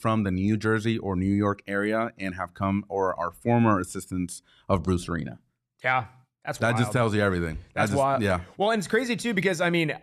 the New Jersey or New York area, and have come or are former assistants of Bruce Arena. Yeah, that's that wild. just tells you everything. That's, that's why, yeah. Well, and it's crazy too because I mean,